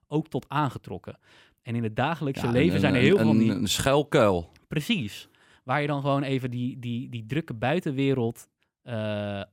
ook tot aangetrokken. En in het dagelijkse ja, een, leven zijn er heel veel niet. Een schuilkuil. Precies. Waar je dan gewoon even die, die, die drukke buitenwereld uh,